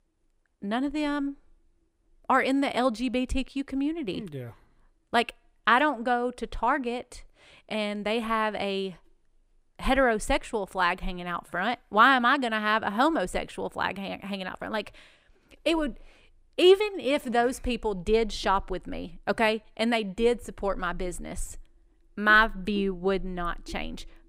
none of them are in the LGBTQ community. Yeah. Like, I don't go to Target and they have a heterosexual flag hanging out front. Why am I going to have a homosexual flag ha- hanging out front? Like, it would. Even if those people did shop with me, okay, and they did support my business, my view would not change